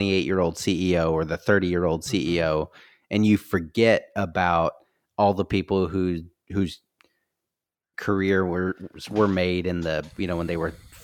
year old CEO or the 30 year old mm-hmm. CEO, and you forget about all the people who who's. Career were were made in the you know when they were